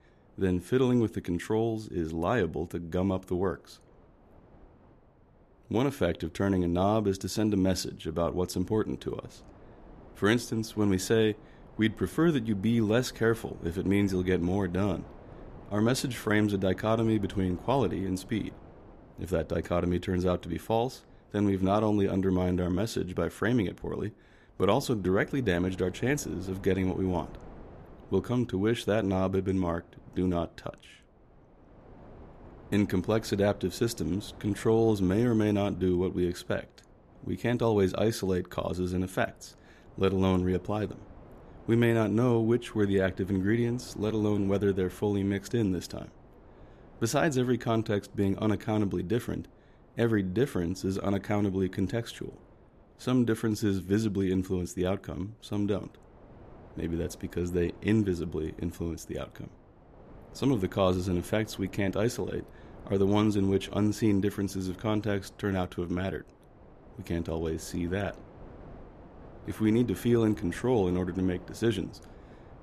then fiddling with the controls is liable to gum up the works. One effect of turning a knob is to send a message about what's important to us. For instance, when we say, we'd prefer that you be less careful if it means you'll get more done, our message frames a dichotomy between quality and speed. If that dichotomy turns out to be false, then we've not only undermined our message by framing it poorly, but also directly damaged our chances of getting what we want. We'll come to wish that knob had been marked, do not touch. In complex adaptive systems, controls may or may not do what we expect. We can't always isolate causes and effects, let alone reapply them. We may not know which were the active ingredients, let alone whether they're fully mixed in this time. Besides every context being unaccountably different, every difference is unaccountably contextual. Some differences visibly influence the outcome, some don't. Maybe that's because they invisibly influence the outcome. Some of the causes and effects we can't isolate are the ones in which unseen differences of context turn out to have mattered. We can't always see that. If we need to feel in control in order to make decisions,